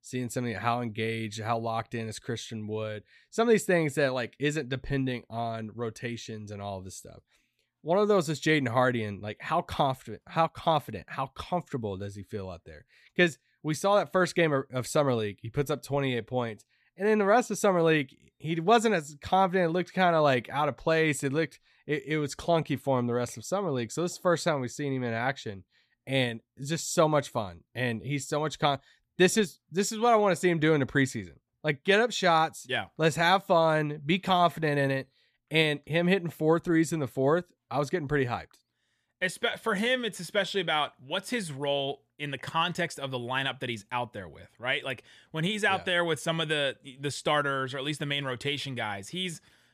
Seeing something how engaged, how locked in is Christian Wood. Some of these things that like isn't depending on rotations and all of this stuff. One of those is Jaden Hardy and like how confident, how confident, how comfortable does he feel out there? Because we saw that first game of, of summer league, he puts up 28 points. And then the rest of summer league, he wasn't as confident. It looked kinda like out of place. It looked it, it was clunky for him the rest of summer league. So this is the first time we've seen him in action. And it's just so much fun. And he's so much con this is this is what I want to see him do in the preseason. Like get up shots. Yeah. Let's have fun. Be confident in it. And him hitting four threes in the fourth. I was getting pretty hyped. for him, it's especially about what's his role. In the context of the lineup that he's out there with, right? Like when he's out yeah. there with some of the the starters, or at least the main rotation guys, he's